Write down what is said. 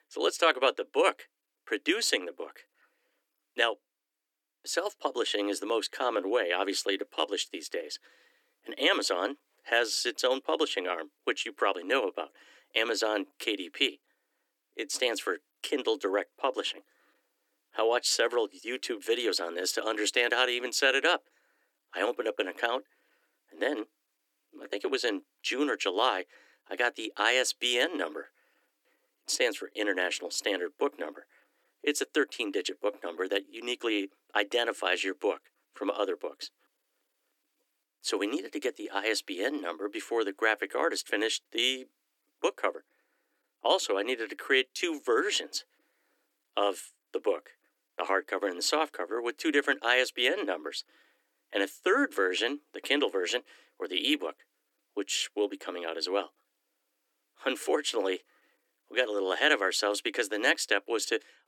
so let's talk about the book, producing the book. Now, self publishing is the most common way, obviously, to publish these days. And Amazon has its own publishing arm, which you probably know about Amazon KDP. It stands for Kindle Direct Publishing. I watched several YouTube videos on this to understand how to even set it up. I opened up an account, and then, I think it was in June or July, I got the ISBN number. It stands for International Standard Book Number. It's a 13 digit book number that uniquely identifies your book from other books. So we needed to get the ISBN number before the graphic artist finished the book cover. Also, I needed to create two versions of the book, the hardcover and the softcover, with two different ISBN numbers, and a third version, the Kindle version, or the ebook, which will be coming out as well. Unfortunately, we got a little ahead of ourselves because the next step was to